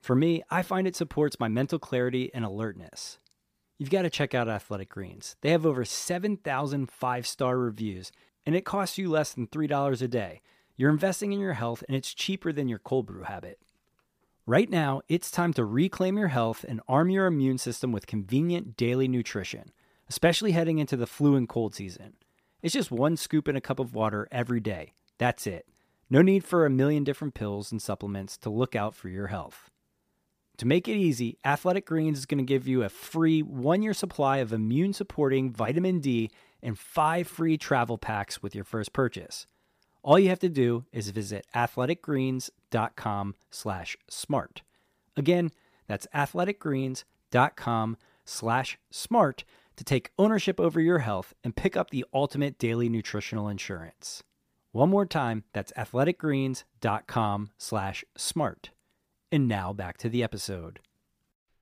For me, I find it supports my mental clarity and alertness. You've got to check out Athletic Greens. They have over 7,000 five star reviews, and it costs you less than $3 a day. You're investing in your health, and it's cheaper than your cold brew habit. Right now, it's time to reclaim your health and arm your immune system with convenient daily nutrition, especially heading into the flu and cold season. It's just one scoop and a cup of water every day. That's it. No need for a million different pills and supplements to look out for your health. To make it easy, Athletic Greens is going to give you a free 1-year supply of immune-supporting vitamin D and 5 free travel packs with your first purchase. All you have to do is visit athleticgreens.com/smart. Again, that's athleticgreens.com/smart to take ownership over your health and pick up the ultimate daily nutritional insurance. One more time, that's athleticgreens.com/smart. And now back to the episode.